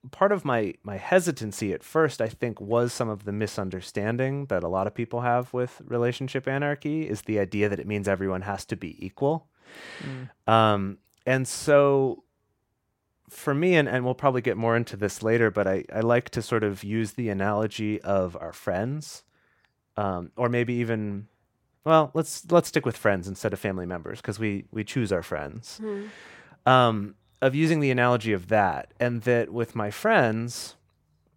part of my my hesitancy at first, I think, was some of the misunderstanding that a lot of people have with relationship anarchy is the idea that it means everyone has to be equal. Mm. Um, and so, for me, and, and we'll probably get more into this later, but I I like to sort of use the analogy of our friends, um, or maybe even, well, let's let's stick with friends instead of family members because we we choose our friends. Mm. Um, of using the analogy of that and that with my friends